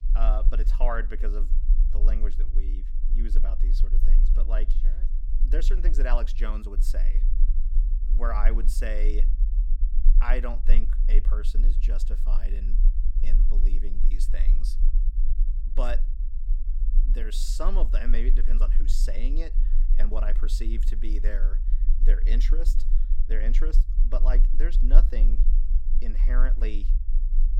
uh but it's hard because of the language that we use about these sort of things but like sure. there's certain things that alex jones would say where I would say, "I don't think a person is justified in in believing these things, but there's some of them, maybe it depends on who's saying it and what I perceive to be their their interest their interest, but like there's nothing inherently